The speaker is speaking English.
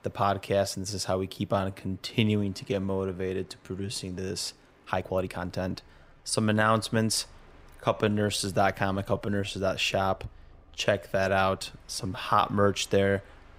the podcast and this is how we keep on continuing to get motivated to producing this high quality content. Some announcements, cupofnurses.com, cupofnurses.shop. Check that out. Some hot merch there.